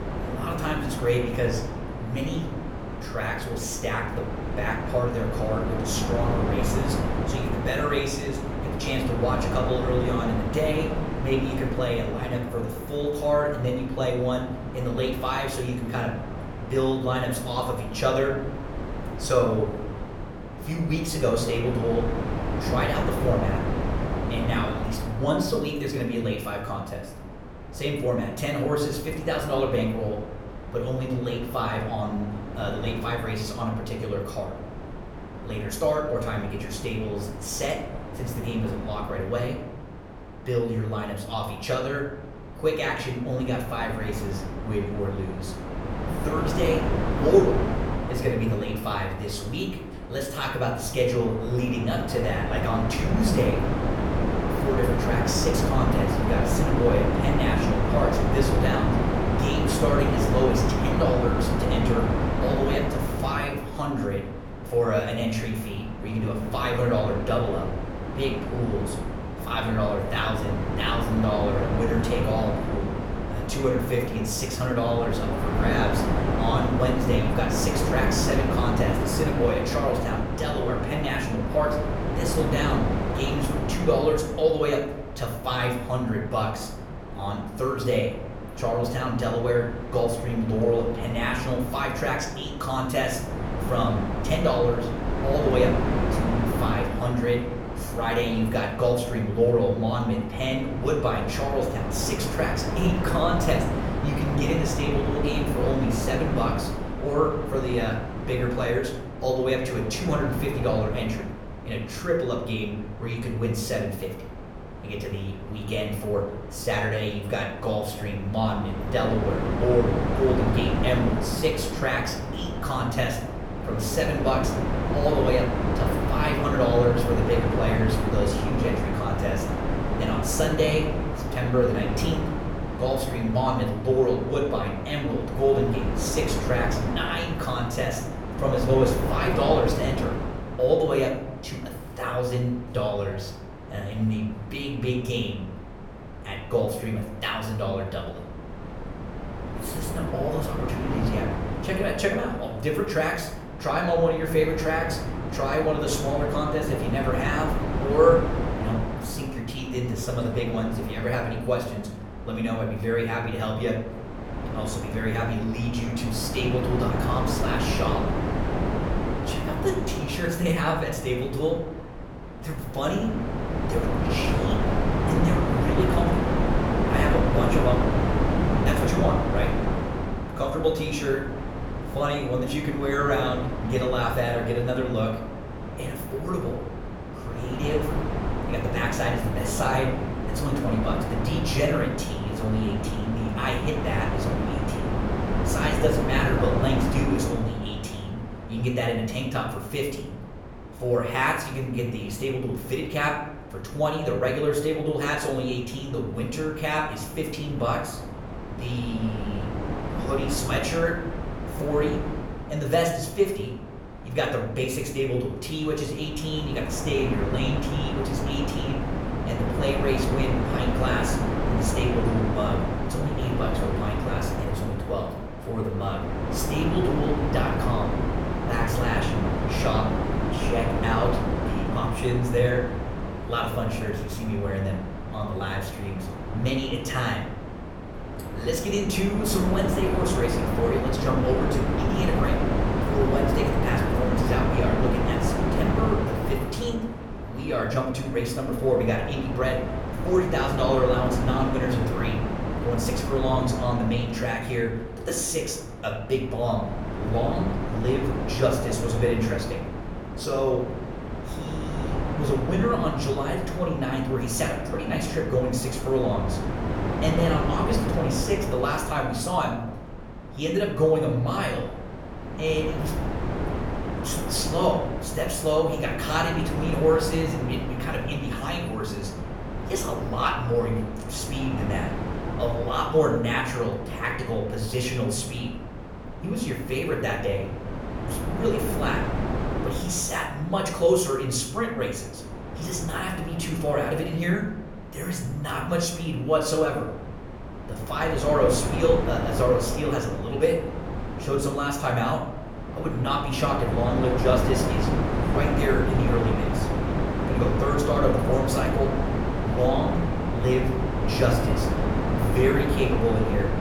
And a lot of times it's great because many tracks will stack the Back part of their card with the stronger races. So you get the better races, you get the chance to watch a couple early on in the day, and maybe you can play a lineup for the full card and then you play one in the late five so you can kind of build lineups off of each other. So a few weeks ago, Stable Duel tried out the format, and now at least once a week, there's going to be a late five contest. Same format 10 horses, $50,000 bankroll. But only the late five on uh, the late five races on a particular card. Later start, more time to get your stables set since the game doesn't lock right away. Build your lineups off each other. Quick action. Only got five races. Win or lose. Thursday Laurel is going to be the late five this week. Let's talk about the schedule leading up to that. Like on Tuesday. Four different tracks, six contests. You've got Assiniboia, Penn National Parks, and Thistle Downs. Games starting as low as $10 to enter, all the way up to $500 for a, an entry fee, where you can do a $500 double up. Big pools $500, $1,000, 1000 a winner take all pool, uh, $250, and $600 up for grabs. On Wednesday, you've got six tracks, seven contests Assiniboia, Charlestown, Delaware, Penn National Parks. Thistle down games from $2 all the way up to $500. Bucks. On Thursday, Charlestown, Delaware, Gulfstream, Laurel, and Penn National, five tracks, eight contests from $10 all the way up to $500. Friday, you've got Gulfstream, Laurel, Monmouth, Penn, Woodbine, Charlestown, six tracks, eight contests. You can get in a stable dual game for only 7 bucks, or for the uh, bigger players, all the way up to a $250 entry. In a triple up game where you could win 750 We get to the weekend For Saturday, you've got Gulfstream, Monmouth, Delaware, Laurel Golden Gate, Emerald, six tracks Eight contests From 7 bucks all the way up To $500 for the bigger players For those huge entry contests Then on Sunday, September the 19th Gulfstream, Monmouth, Laurel Woodbine, Emerald, Golden Gate Six tracks, nine contests From as low as $5 to enter All the way up to a thousand dollars in the big big game at Gulfstream, a thousand dollar double up. Just listen to all those opportunities you have. Check them out. Check them out. all Different tracks. Try them on one of your favorite tracks. Try one of the smaller contests if you never have. Or you know, sink your teeth into some of the big ones. If you ever have any questions, let me know. I'd be very happy to help you, and also be very happy to lead you to StableDuel.com/shop. Check out the t shirts they have at Staple Duel. They're funny, they're cheap, and they're really comfortable. I have a bunch of them. That's what you want, right? Comfortable t shirt, funny one that you can wear around and get a laugh at or get another look, and affordable, creative. They got the backside is the best side. That's only 20 bucks. The degenerate tee is only 18. The I hit that is only 18. Size doesn't matter, but lengths do is only 18. You can get that in a tank top for 15. For hats, you can get the stable dual fitted cap for twenty. The regular stable duel hats only eighteen. The winter cap is fifteen bucks. The hoodie sweatshirt forty. And the vest is fifty. You've got the basic stable dual tee, which is eighteen. You got the stay in your lane tee, which is eighteen, and the play race win pint glass and the stable dual mug. It's only eight bucks for the pint glass, and it's only twelve for the mug stableduel.com, backslash shop check out the options there a lot of fun shirts you see me wearing them on the live streams many a time let's get into some wednesday horse racing for you let's jump over to indiana grant for wednesday get the past performances out we are looking at september the 15th we are jumping to race number four we got indy bread $40000 allowance non-winners of three Going six furlongs on the main track here. Thought the six a big bomb. Long live justice was a bit interesting. So he was a winner on July the 29th, where he sat a pretty nice trip going six furlongs, and then on August the 26th, the last time we saw him, he ended up going a mile, and he was just slow, step slow. He got caught in between horses and, and kind of in behind horses. He has a lot more speed than that a lot more natural tactical positional speed he was your favorite that day it was really flat but he sat much closer in sprint races he does not have to be too far out of it in here there is not much speed whatsoever the 5 is uh, azaro steel has a little bit showed some last time out i would not be shocked if long live justice is right there in the early mix gonna go third start of the form cycle long live justice very capable in here.